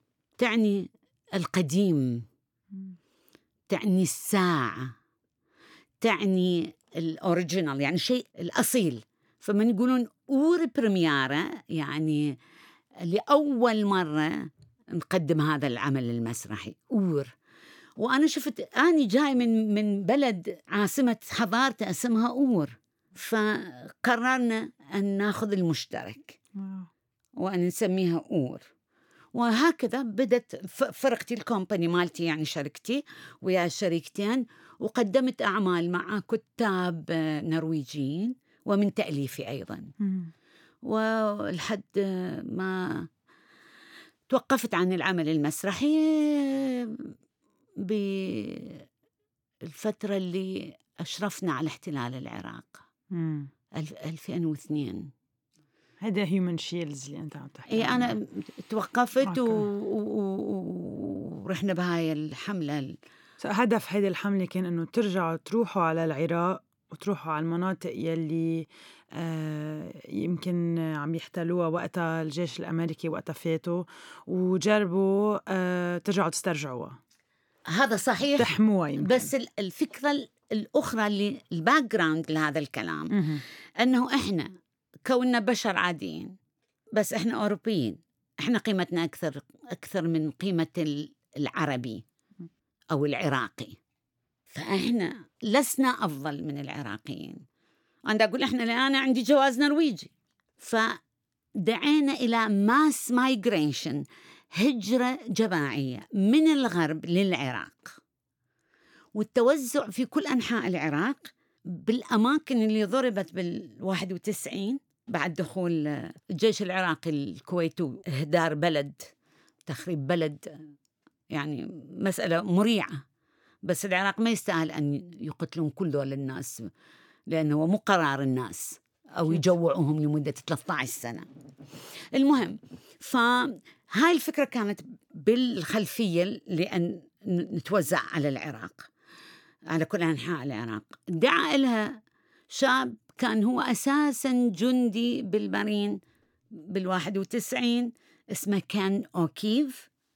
تعني القديم تعني الساعة تعني الأوريجينال يعني شيء الأصيل فمن يقولون أور برميارة يعني لأول مرة نقدم هذا العمل المسرحي أور وأنا شفت أني جاي من من بلد عاصمة حضارة اسمها أور فقررنا أن نأخذ المشترك وأن نسميها أور وهكذا بدت فرقتي الكومباني مالتي يعني شركتي ويا شريكتين وقدمت اعمال مع كتاب نرويجيين ومن تاليفي ايضا م- ولحد ما توقفت عن العمل المسرحي بالفتره اللي اشرفنا على احتلال العراق م- 2002 هذا هيومن شيلز اللي انت عم تحكي إيه انا توقفت و... و... و... و... ورحنا بهاي الحمله. اللي... هدف هذه الحمله كان انه ترجعوا تروحوا على العراق وتروحوا على المناطق اللي آه يمكن عم يحتلوها وقتها الجيش الامريكي وقتها فاتوا وجربوا آه ترجعوا تسترجعوها. هذا صحيح. تحموها يمكن. بس الفكره الاخرى اللي الباك جراوند لهذا الكلام مه. انه احنا كوننا بشر عاديين بس احنا اوروبيين احنا قيمتنا اكثر اكثر من قيمه العربي او العراقي فاحنا لسنا افضل من العراقيين انا اقول احنا أنا عندي جواز نرويجي فدعينا الى ماس مايجريشن هجره جماعيه من الغرب للعراق والتوزع في كل انحاء العراق بالاماكن اللي ضربت بال91 بعد دخول الجيش العراقي الكويتي اهدار بلد تخريب بلد يعني مسألة مريعة بس العراق ما يستاهل أن يقتلون كل دول الناس لأنه هو قرار الناس أو يجوعوهم لمدة 13 سنة المهم فهاي الفكرة كانت بالخلفية لأن نتوزع على العراق على كل أنحاء العراق دعا لها شاب كان هو اساسا جندي بالمارين بال91 اسمه كان اوكيف